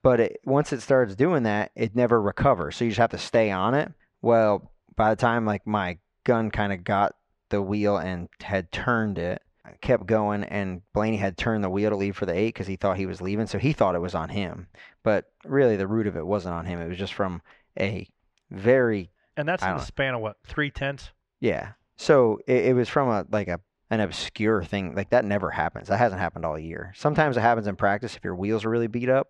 but it, once it starts doing that it never recovers so you just have to stay on it well by the time like my gun kind of got the wheel and had turned it Kept going, and Blaney had turned the wheel to leave for the eight because he thought he was leaving. So he thought it was on him, but really the root of it wasn't on him. It was just from a very and that's I in the know. span of what three tenths. Yeah, so it, it was from a like a an obscure thing like that never happens. That hasn't happened all year. Sometimes it happens in practice if your wheels are really beat up,